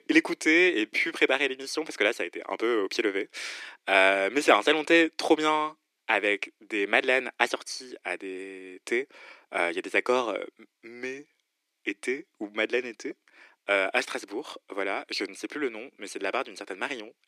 l'écouté et pu préparer l'émission, parce que là, ça a été un peu au pied levé. Euh, mais c'est un salon de thé trop bien, avec des madeleines assorties à des thés. Il euh, y a des accords euh, mais été ou madeleine-été. Euh, à Strasbourg, voilà, je ne sais plus le nom mais c'est de la part d'une certaine Marion